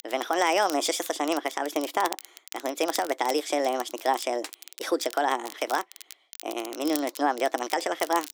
ונכון להיום, 16 שנים אחרי שאבי שלי נפטר, אנחנו נמצאים עכשיו בתהליך של מה שנקרא של... איחוד של כל החברה, מינינו את תנועה להיות המנכ״ל של החברה,